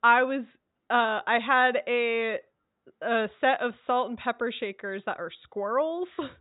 I was. Uh, I had a, a, set of salt and pepper shakers that are squirrels.